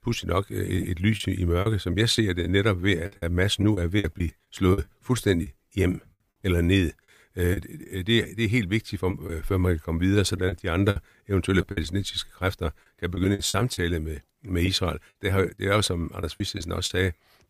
pludselig nok et lys i mørke, som jeg ser det netop ved, at Hamas nu er ved at blive slået fuldstændig hjem eller ned. Det er, det er helt vigtigt, for, før man kan komme videre, så de andre eventuelle palæstinensiske kræfter kan begynde en samtale med, med Israel. Det, har, det er jo, som Anders Wissensen også sagde,